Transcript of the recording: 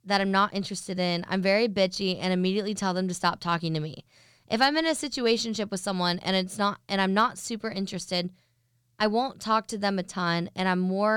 that I'm not interested in, I'm very bitchy and immediately tell them to stop talking to me. If I'm in a situationship with someone and it's not and I'm not super interested, I won't talk to them a ton, and I'm